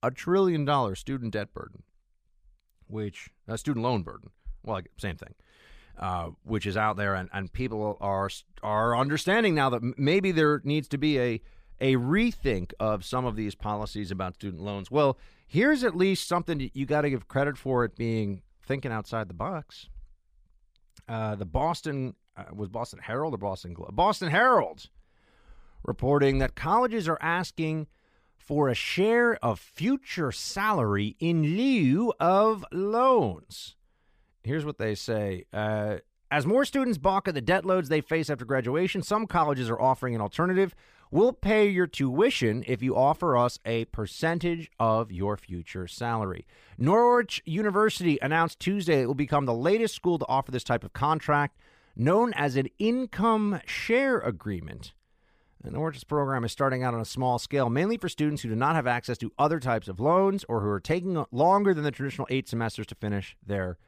a trillion dollar student debt burden which a uh, student loan burden well same thing uh, which is out there and, and people are are understanding now that m- maybe there needs to be a a rethink of some of these policies about student loans. Well, here's at least something you got to give credit for it being thinking outside the box. Uh, the Boston uh, was Boston Herald or Boston Glo- Boston Herald reporting that colleges are asking for a share of future salary in lieu of loans. Here's what they say. Uh, as more students balk at the debt loads they face after graduation, some colleges are offering an alternative. We'll pay your tuition if you offer us a percentage of your future salary. Norwich University announced Tuesday it will become the latest school to offer this type of contract, known as an income share agreement. And Norwich's program is starting out on a small scale, mainly for students who do not have access to other types of loans or who are taking longer than the traditional eight semesters to finish their.